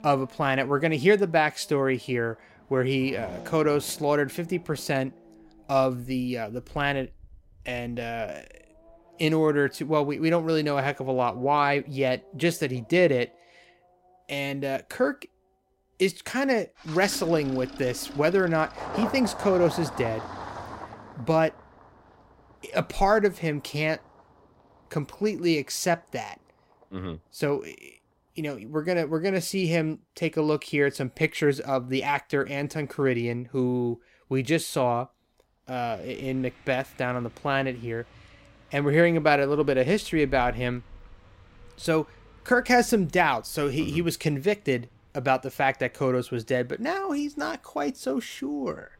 of a planet. We're gonna hear the backstory here, where he uh, Kodos slaughtered fifty percent of the uh, the planet, and uh, in order to well, we we don't really know a heck of a lot why yet, just that he did it. And uh, Kirk is kind of wrestling with this, whether or not he thinks Kodos is dead, but a part of him can't completely accept that. Mm-hmm. So, you know, we're going to, we're going to see him take a look here at some pictures of the actor, Anton Caridian, who we just saw uh, in Macbeth down on the planet here. And we're hearing about a little bit of history about him. So Kirk has some doubts. So he, mm-hmm. he was convicted about the fact that Kodos was dead, but now he's not quite so sure.